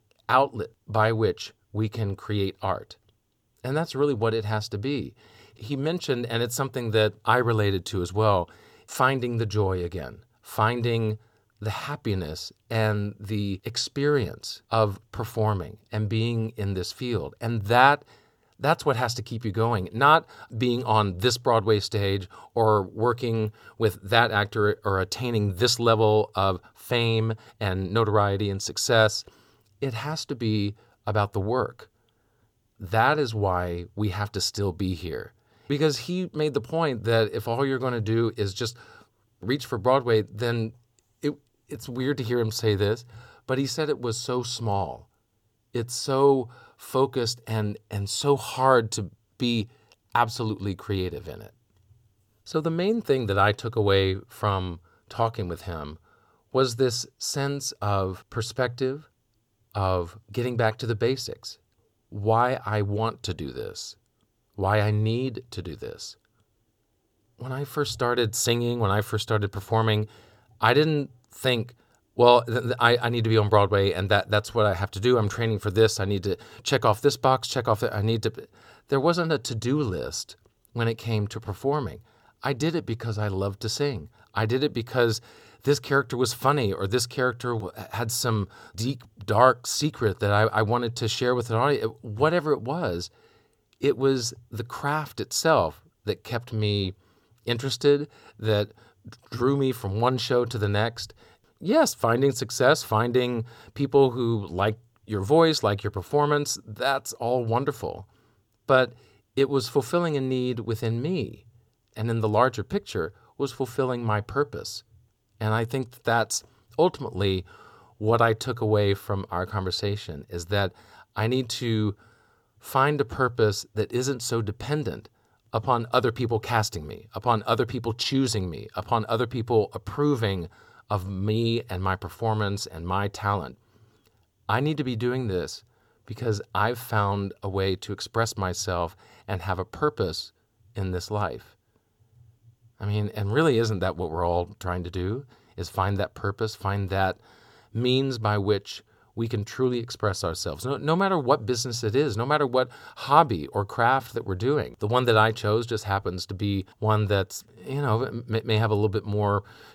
outlet by which we can create art. And that's really what it has to be. He mentioned, and it's something that I related to as well finding the joy again, finding the happiness and the experience of performing and being in this field and that that's what has to keep you going not being on this broadway stage or working with that actor or attaining this level of fame and notoriety and success it has to be about the work that is why we have to still be here because he made the point that if all you're going to do is just reach for broadway then it's weird to hear him say this but he said it was so small it's so focused and and so hard to be absolutely creative in it so the main thing that i took away from talking with him was this sense of perspective of getting back to the basics why i want to do this why i need to do this when i first started singing when i first started performing i didn't think, well, th- th- I, I need to be on broadway and that, that's what i have to do. i'm training for this. i need to check off this box. check off that i need to. P- there wasn't a to-do list when it came to performing. i did it because i loved to sing. i did it because this character was funny or this character w- had some deep, dark secret that i, I wanted to share with an audience. It, whatever it was, it was the craft itself that kept me interested, that drew me from one show to the next. Yes, finding success, finding people who like your voice, like your performance, that's all wonderful. But it was fulfilling a need within me, and in the larger picture, was fulfilling my purpose. And I think that that's ultimately what I took away from our conversation is that I need to find a purpose that isn't so dependent upon other people casting me, upon other people choosing me, upon other people approving. Of me and my performance and my talent. I need to be doing this because I've found a way to express myself and have a purpose in this life. I mean, and really, isn't that what we're all trying to do? Is find that purpose, find that means by which. We can truly express ourselves no, no matter what business it is, no matter what hobby or craft that we're doing. the one that I chose just happens to be one that's you know may, may have a little bit more